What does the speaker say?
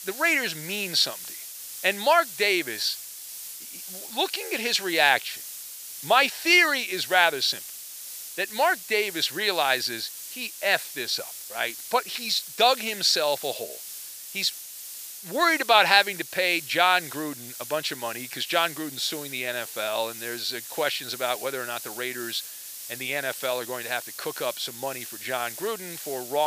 The Raiders mean something to you. And Mark Davis, looking at his reaction, my theory is rather simple. That Mark Davis realizes he F this up right but he's dug himself a hole he's worried about having to pay john gruden a bunch of money because john gruden's suing the nfl and there's questions about whether or not the raiders and the nfl are going to have to cook up some money for john gruden for